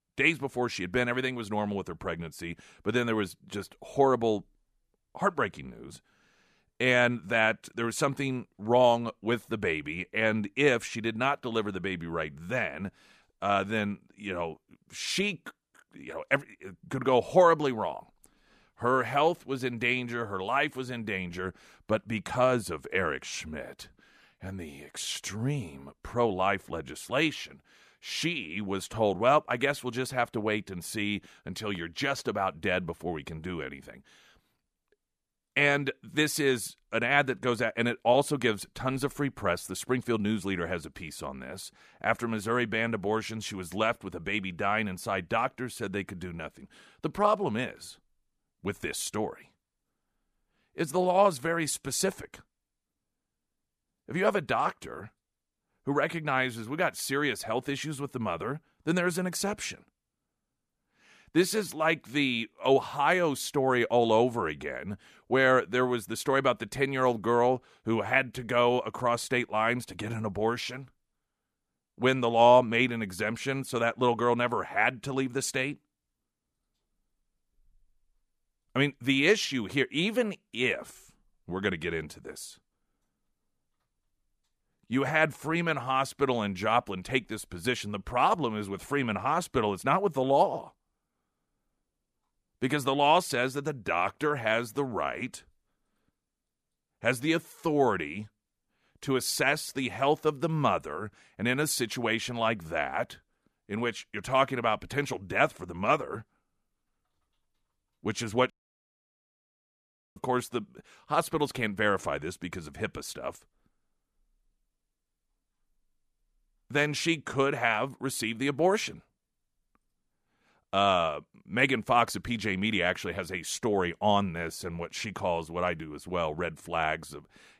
Days before she had been, everything was normal with her pregnancy. But then there was just horrible, heartbreaking news, and that there was something wrong with the baby. And if she did not deliver the baby right then, uh, then you know she, you know, every, could go horribly wrong. Her health was in danger. Her life was in danger. But because of Eric Schmidt and the extreme pro-life legislation she was told well i guess we'll just have to wait and see until you're just about dead before we can do anything and this is an ad that goes out and it also gives tons of free press the springfield news leader has a piece on this after missouri banned abortions she was left with a baby dying inside doctors said they could do nothing the problem is with this story is the law's very specific if you have a doctor who recognizes we got serious health issues with the mother, then there's an exception. This is like the Ohio story all over again, where there was the story about the 10 year old girl who had to go across state lines to get an abortion when the law made an exemption so that little girl never had to leave the state. I mean, the issue here, even if we're going to get into this. You had Freeman Hospital and Joplin take this position. The problem is with Freeman Hospital, it's not with the law. Because the law says that the doctor has the right, has the authority to assess the health of the mother. And in a situation like that, in which you're talking about potential death for the mother, which is what of course, the hospitals can't verify this because of HIPAA stuff. then she could have received the abortion uh, megan fox of pj media actually has a story on this and what she calls what i do as well red flags of,